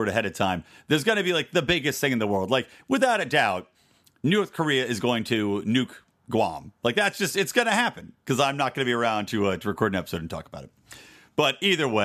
ahead of time, there's going to be like the biggest thing in the world. Like, without a doubt, North Korea is going to nuke Guam. Like, that's just, it's going to happen because I'm not going to be around to, uh, to record an episode and talk about it. But either